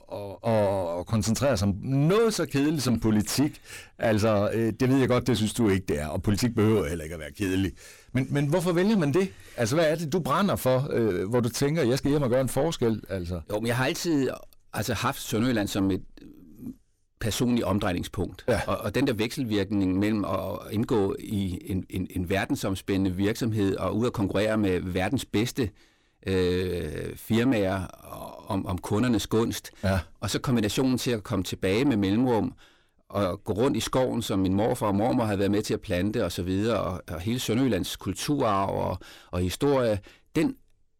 og, og, og koncentrere sig om noget så kedeligt som politik. Altså, øh, det ved jeg godt, det synes du ikke, det er. Og politik behøver heller ikke at være kedelig. Men, men hvorfor vælger man det? Altså, hvad er det, du brænder for, øh, hvor du tænker, jeg skal hjem og gøre en forskel? Altså? Jo, men jeg har altid altså, haft Sønderjylland som et personligt omdrejningspunkt. Ja. Og, og den der vekselvirkning mellem at indgå i en, en, en verdensomspændende virksomhed og ud og konkurrere med verdens bedste... Øh, firmaer om, om kundernes gunst, ja. og så kombinationen til at komme tilbage med mellemrum og gå rundt i skoven, som min morfar og mormor har været med til at plante osv., og, og, og hele Sønderjyllands kulturarv og, og historie, den